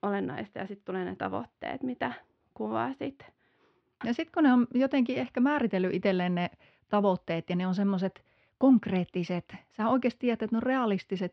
olennaista ja sitten tulee ne tavoitteet, mitä kuvasit. Ja sitten kun ne on jotenkin ehkä määritellyt itselleen ne tavoitteet ja ne on semmoiset konkreettiset, sä oikeasti tiedät, että ne no on